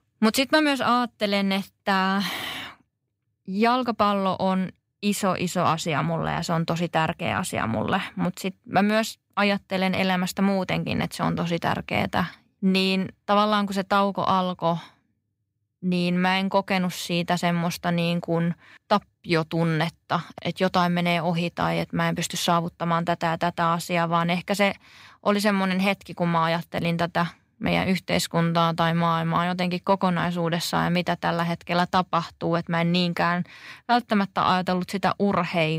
Mutta sitten mä myös ajattelen, että jalkapallo on iso, iso asia mulle ja se on tosi tärkeä asia mulle. Mutta sitten mä myös ajattelen elämästä muutenkin, että se on tosi tärkeää. Niin tavallaan kun se tauko alkoi, niin mä en kokenut siitä semmoista niin kuin tappiotunnetta, että jotain menee ohi tai että mä en pysty saavuttamaan tätä ja tätä asiaa, vaan ehkä se oli semmoinen hetki, kun mä ajattelin tätä meidän yhteiskuntaa tai maailmaa jotenkin kokonaisuudessaan ja mitä tällä hetkellä tapahtuu, että mä en niinkään välttämättä ajatellut sitä